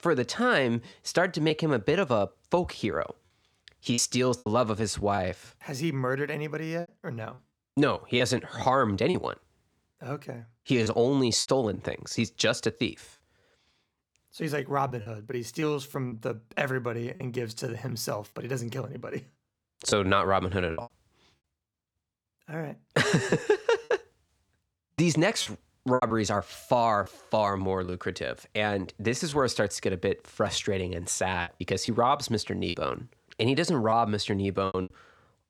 for the time started to make him a bit of a folk hero. He steals the love of his wife. Has he murdered anybody yet? Or no? No. He hasn't harmed anyone. Okay. He has only stolen things. He's just a thief. So he's like Robin Hood, but he steals from the everybody and gives to himself, but he doesn't kill anybody. So not Robin Hood at all. All right. These next robberies are far, far more lucrative. And this is where it starts to get a bit frustrating and sad because he robs Mr. Kneebone. And he doesn't rob Mr. Kneebone